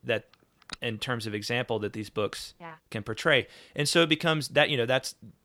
that in terms of example that these books yeah. can portray, and so it becomes that you know